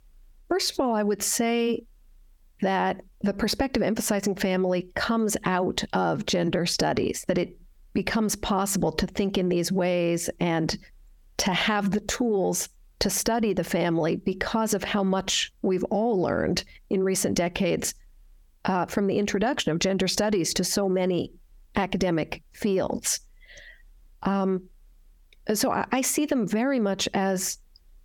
First of all, I would say that the perspective emphasizing family comes out of gender studies, that it becomes possible to think in these ways and to have the tools to study the family because of how much we've all learned in recent decades uh, from the introduction of gender studies to so many. Academic fields. Um, So I I see them very much as